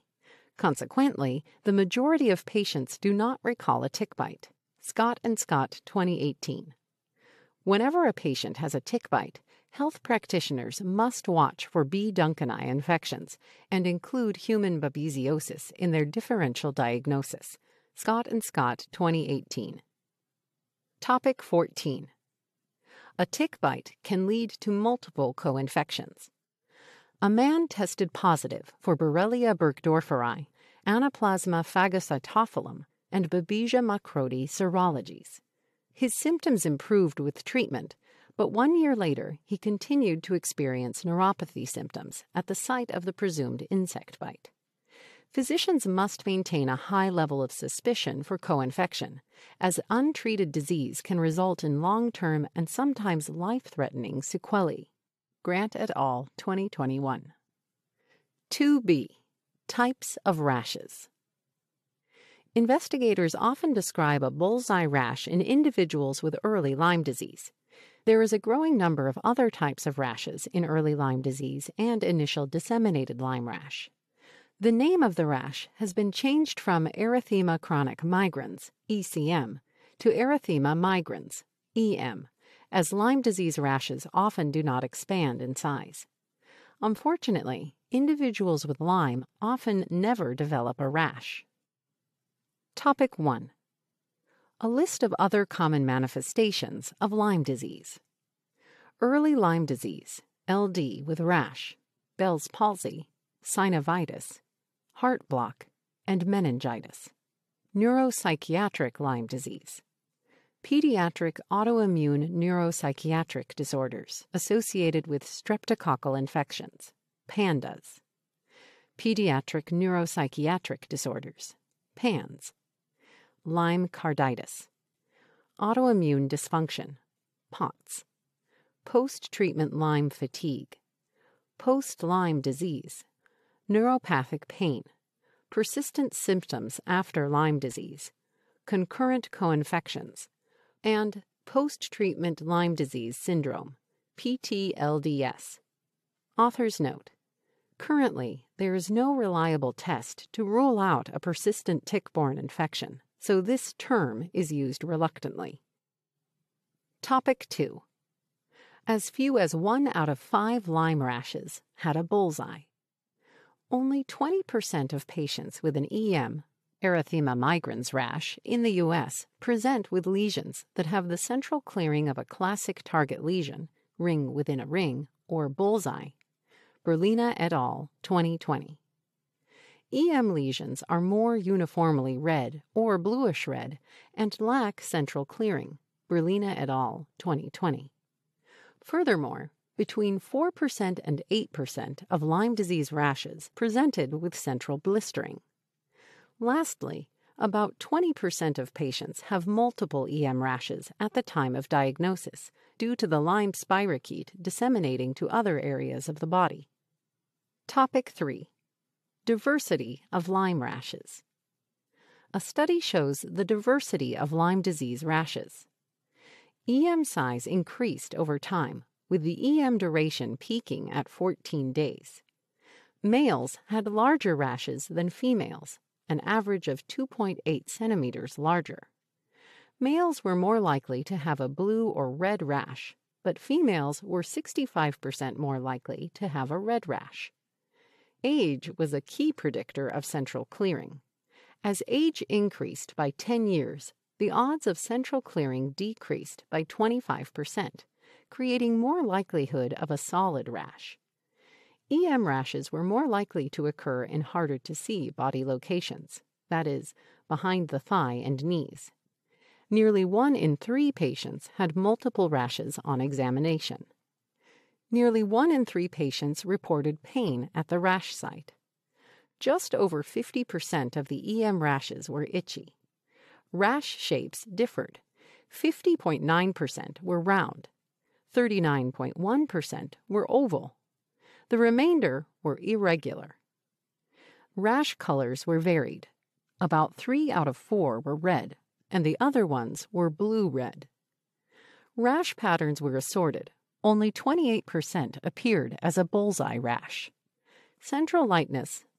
Consequently, the majority of patients do not recall a tick bite. Scott and Scott, 2018. Whenever a patient has a tick bite, health practitioners must watch for B. duncani infections and include human babesiosis in their differential diagnosis. Scott and Scott, 2018. Topic 14. A tick bite can lead to multiple co-infections. A man tested positive for Borrelia burgdorferi, Anaplasma phagocytophilum, and Babesia macrodi serologies. His symptoms improved with treatment, but one year later, he continued to experience neuropathy symptoms at the site of the presumed insect bite. Physicians must maintain a high level of suspicion for co-infection, as untreated disease can result in long-term and sometimes life-threatening sequelae. Grant et al., 2021. 2b. Types of Rashes Investigators often describe a bullseye rash in individuals with early Lyme disease. There is a growing number of other types of rashes in early Lyme disease and initial disseminated Lyme rash. The name of the rash has been changed from erythema chronic migrans, ECM, to erythema migrans, EM. As Lyme disease rashes often do not expand in size. Unfortunately, individuals with Lyme often never develop a rash. Topic 1 A list of other common manifestations of Lyme disease Early Lyme disease, LD with rash, Bell's palsy, synovitis, heart block, and meningitis, Neuropsychiatric Lyme disease. Pediatric autoimmune neuropsychiatric disorders associated with streptococcal infections, PANDAS. Pediatric neuropsychiatric disorders, PANS. Lyme carditis. Autoimmune dysfunction, POTS. Post treatment Lyme fatigue. Post Lyme disease. Neuropathic pain. Persistent symptoms after Lyme disease. Concurrent co infections. And post treatment Lyme disease syndrome, PTLDS. Authors note currently there is no reliable test to rule out a persistent tick borne infection, so this term is used reluctantly. Topic 2 As few as one out of five Lyme rashes had a bullseye. Only 20% of patients with an EM. Erythema migrans rash in the U.S. present with lesions that have the central clearing of a classic target lesion, ring within a ring, or bullseye. Berlina et al. 2020. EM lesions are more uniformly red or bluish red and lack central clearing. Berlina et al. 2020. Furthermore, between 4% and 8% of Lyme disease rashes presented with central blistering. Lastly, about 20% of patients have multiple EM rashes at the time of diagnosis due to the Lyme spirochete disseminating to other areas of the body. Topic 3 Diversity of Lyme Rashes A study shows the diversity of Lyme disease rashes. EM size increased over time, with the EM duration peaking at 14 days. Males had larger rashes than females. An average of 2.8 centimeters larger. Males were more likely to have a blue or red rash, but females were 65% more likely to have a red rash. Age was a key predictor of central clearing. As age increased by 10 years, the odds of central clearing decreased by 25%, creating more likelihood of a solid rash. EM rashes were more likely to occur in harder to see body locations, that is, behind the thigh and knees. Nearly one in three patients had multiple rashes on examination. Nearly one in three patients reported pain at the rash site. Just over 50% of the EM rashes were itchy. Rash shapes differed 50.9% were round, 39.1% were oval. The remainder were irregular. Rash colors were varied. About three out of four were red, and the other ones were blue-red. Rash patterns were assorted. Only 28% appeared as a bullseye rash. Central lightness,